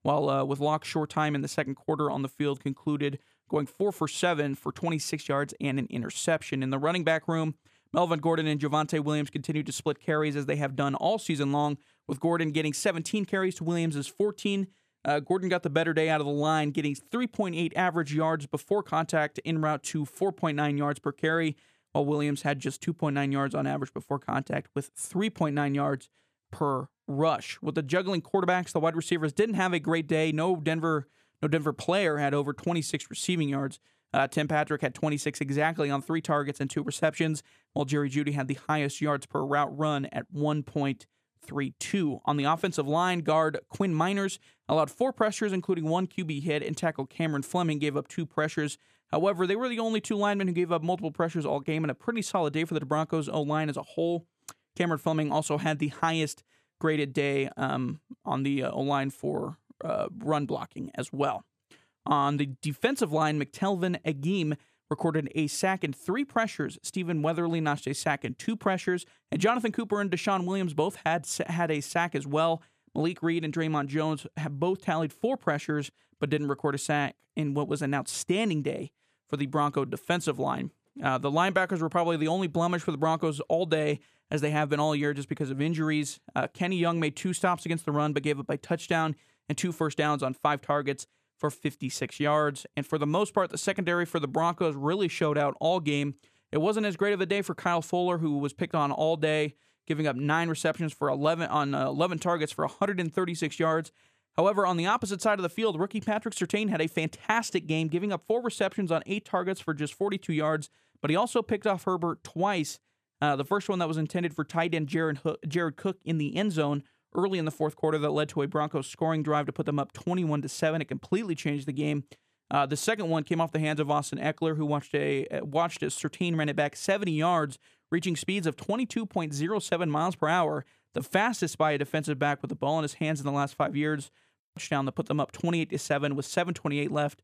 while uh, with Locke's short time in the second quarter on the field concluded going 4 for 7 for 26 yards and an interception in the running back room Melvin Gordon and Javante Williams continued to split carries as they have done all season long, with Gordon getting 17 carries to Williams' 14. Uh, Gordon got the better day out of the line, getting 3.8 average yards before contact in route to 4.9 yards per carry, while Williams had just 2.9 yards on average before contact with 3.9 yards per rush. With the juggling quarterbacks, the wide receivers didn't have a great day. No Denver, No Denver player had over 26 receiving yards. Uh, Tim Patrick had 26 exactly on three targets and two receptions, while Jerry Judy had the highest yards per route run at 1.32. On the offensive line, guard Quinn Miners allowed four pressures, including one QB hit, and tackle Cameron Fleming gave up two pressures. However, they were the only two linemen who gave up multiple pressures all game, and a pretty solid day for the Broncos O line as a whole. Cameron Fleming also had the highest graded day um, on the uh, O line for uh, run blocking as well. On the defensive line, McTelvin Aguim recorded a sack and three pressures. Steven Weatherly notched a sack and two pressures. And Jonathan Cooper and Deshaun Williams both had had a sack as well. Malik Reed and Draymond Jones have both tallied four pressures, but didn't record a sack in what was an outstanding day for the Bronco defensive line. Uh, the linebackers were probably the only blemish for the Broncos all day, as they have been all year, just because of injuries. Uh, Kenny Young made two stops against the run, but gave up by touchdown and two first downs on five targets. For 56 yards, and for the most part, the secondary for the Broncos really showed out all game. It wasn't as great of a day for Kyle Fuller, who was picked on all day, giving up nine receptions for 11 on 11 targets for 136 yards. However, on the opposite side of the field, rookie Patrick Sertain had a fantastic game, giving up four receptions on eight targets for just 42 yards. But he also picked off Herbert twice. Uh, the first one that was intended for tight end Jared, H- Jared Cook in the end zone. Early in the fourth quarter, that led to a Broncos scoring drive to put them up twenty-one to seven. It completely changed the game. Uh, the second one came off the hands of Austin Eckler, who watched a watched as Sertain ran it back seventy yards, reaching speeds of twenty-two point zero seven miles per hour, the fastest by a defensive back with the ball in his hands in the last five years. Touchdown that put them up twenty-eight to seven with seven twenty-eight left,